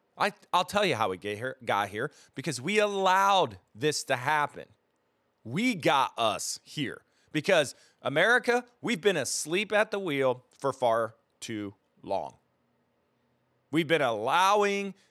I, I'll tell you how we get here, got here because we allowed this to happen. We got us here because America, we've been asleep at the wheel for far too long. We've been allowing